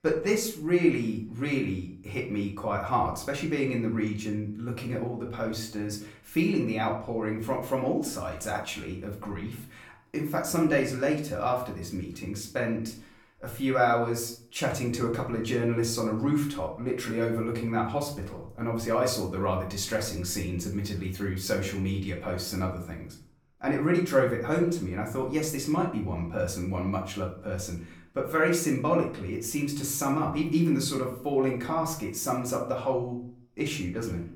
but this really really hit me quite hard especially being in the region looking at all the posters feeling the outpouring from, from all sides actually of grief in fact some days later after this meeting spent a few hours chatting to a couple of journalists on a rooftop literally overlooking that hospital and obviously i saw the rather distressing scenes admittedly through social media posts and other things and it really drove it home to me. And I thought, yes, this might be one person, one much loved person. But very symbolically, it seems to sum up, even the sort of falling casket sums up the whole. Issue, doesn't it?